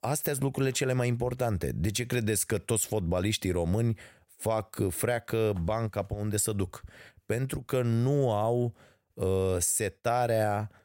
astea sunt lucrurile cele mai importante. De ce credeți că toți fotbaliștii români fac freacă banca pe unde să duc? Pentru că nu au uh, setarea